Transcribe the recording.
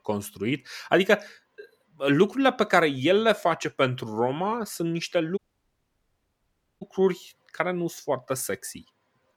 construit. Adică lucrurile pe care el le face pentru Roma sunt niște lucruri care nu sunt foarte sexy,